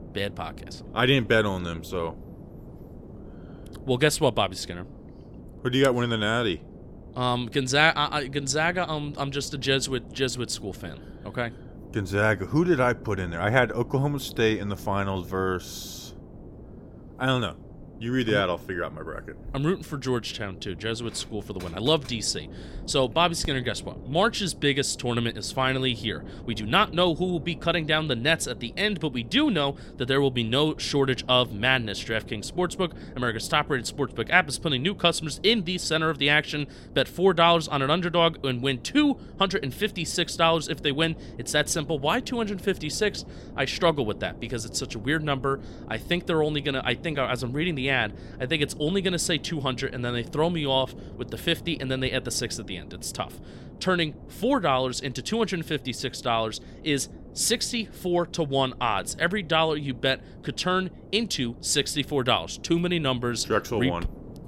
Bad podcast. I didn't bet on them, so Well, guess what, Bobby Skinner? Who do you got winning the Natty? Um Gonzaga I, I Gonzaga, I'm um, I'm just a Jesuit Jesuit school fan, okay? Gonzaga. Who did I put in there? I had Oklahoma State in the finals, verse. I don't know. You read the ad, I'll figure out my bracket. I'm rooting for Georgetown too. Jesuit School for the win. I love DC. So Bobby Skinner, guess what? March's biggest tournament is finally here. We do not know who will be cutting down the nets at the end, but we do know that there will be no shortage of madness. DraftKings Sportsbook, America's top rated sportsbook app, is putting new customers in the center of the action. Bet four dollars on an underdog and win two hundred and fifty six dollars if they win. It's that simple. Why two hundred and fifty six? I struggle with that because it's such a weird number. I think they're only gonna, I think as I'm reading the Ad, i think it's only going to say 200 and then they throw me off with the 50 and then they add the 6 at the end it's tough turning $4 into $256 is 64 to 1 odds every dollar you bet could turn into $64 too many numbers drexel re- 1